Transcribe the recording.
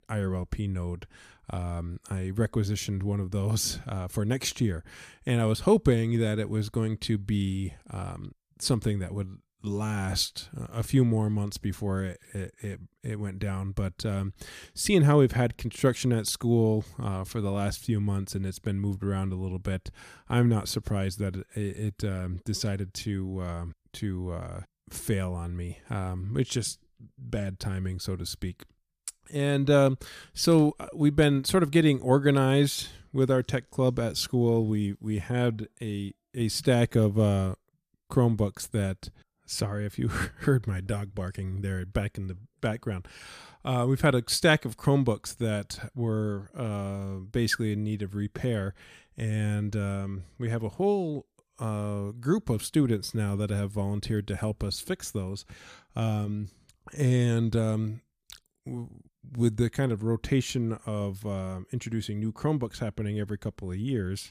IRLP node, um, I requisitioned one of those uh, for next year. And I was hoping that it was going to be um, something that would last a few more months before it it, it, it went down but um, seeing how we've had construction at school uh, for the last few months and it's been moved around a little bit, I'm not surprised that it, it um, decided to uh, to uh, fail on me. Um, it's just bad timing so to speak. And um, so we've been sort of getting organized with our tech club at school. we, we had a, a stack of uh, Chromebooks that, Sorry if you heard my dog barking there back in the background. Uh, we've had a stack of Chromebooks that were uh, basically in need of repair. And um, we have a whole uh, group of students now that have volunteered to help us fix those. Um, and um, w- with the kind of rotation of uh, introducing new Chromebooks happening every couple of years.